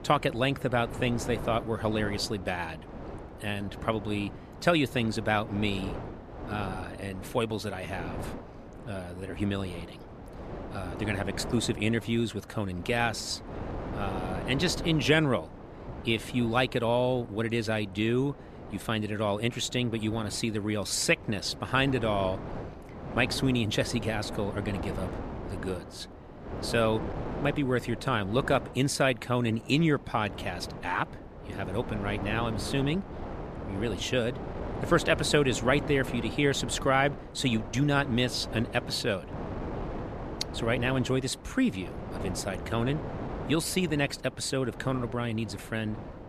talk at length about things they thought were hilariously bad and probably tell you things about me uh, and foibles that I have uh, that are humiliating. Uh, they're going to have exclusive interviews with Conan guests. Uh, and just in general, if you like at all what it is I do, you find it at all interesting, but you want to see the real sickness behind it all, Mike Sweeney and Jesse Gaskell are gonna give up the goods. So might be worth your time. Look up Inside Conan in your podcast app. You have it open right now, I'm assuming. You really should. The first episode is right there for you to hear. Subscribe so you do not miss an episode. So right now enjoy this preview of Inside Conan. You'll see the next episode of Conan O'Brien Needs a Friend